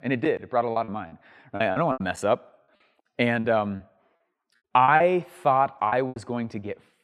and it did it brought a lot of mine right, i don't want to mess up and um, i thought i was going to get